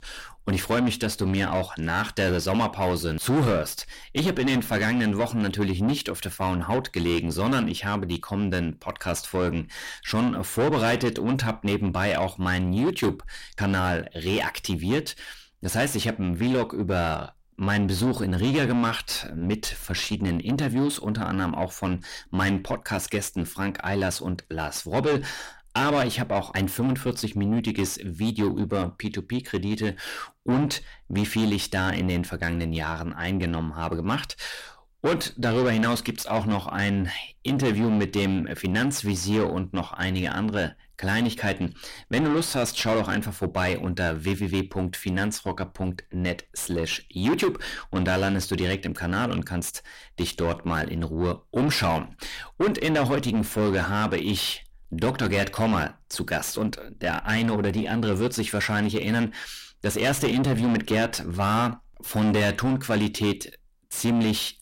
und ich freue mich, dass du mir auch nach der Sommerpause zuhörst. Ich habe in den vergangenen Wochen natürlich nicht auf der faulen Haut gelegen, sondern ich habe die kommenden Podcast-Folgen schon vorbereitet und habe nebenbei auch meinen YouTube-Kanal reaktiviert. Das heißt, ich habe einen Vlog über meinen Besuch in Riga gemacht mit verschiedenen Interviews, unter anderem auch von meinen Podcast-Gästen Frank Eilers und Lars Wrobbel, aber ich habe auch ein 45-minütiges Video über P2P-Kredite und wie viel ich da in den vergangenen Jahren eingenommen habe gemacht und darüber hinaus gibt es auch noch ein Interview mit dem Finanzvisier und noch einige andere. Kleinigkeiten. Wenn du Lust hast, schau doch einfach vorbei unter www.finanzrocker.net/youtube und da landest du direkt im Kanal und kannst dich dort mal in Ruhe umschauen. Und in der heutigen Folge habe ich Dr. Gerd Kommer zu Gast und der eine oder die andere wird sich wahrscheinlich erinnern. Das erste Interview mit Gerd war von der Tonqualität ziemlich